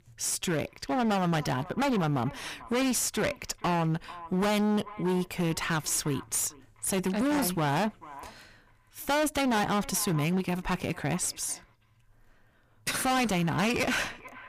strict. Well my mum and my dad, but mainly my mum, really strict on when we could have sweets. So the okay. rules were Thursday night after swimming, we gave a packet of crisps. Friday night